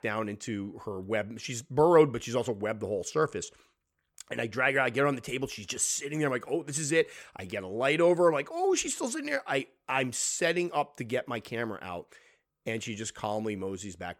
down into her web, she's burrowed, but she's also webbed the whole surface. And I drag her out, I get her on the table, she's just sitting there, I'm like, oh, this is it. I get a light over, I'm like, oh, she's still sitting there. I, I'm setting up to get my camera out, and she just calmly moses back